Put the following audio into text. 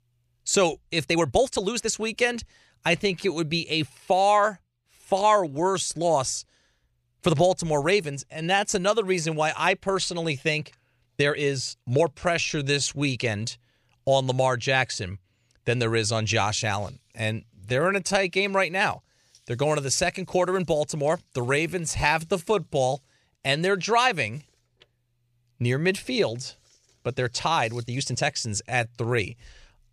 So if they were both to lose this weekend, I think it would be a far. Far worse loss for the Baltimore Ravens. And that's another reason why I personally think there is more pressure this weekend on Lamar Jackson than there is on Josh Allen. And they're in a tight game right now. They're going to the second quarter in Baltimore. The Ravens have the football and they're driving near midfield, but they're tied with the Houston Texans at three.